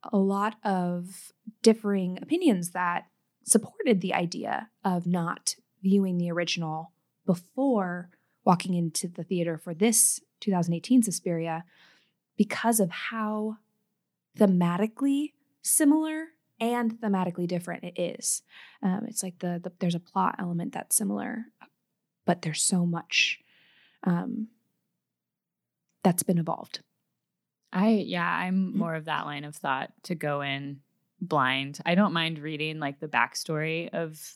a lot of differing opinions that supported the idea of not viewing the original before walking into the theater for this 2018 Suspiria, because of how thematically similar and thematically different it is. Um, it's like the, the there's a plot element that's similar, but there's so much. Um, that's been evolved. I yeah, I'm more of that line of thought to go in blind. I don't mind reading like the backstory of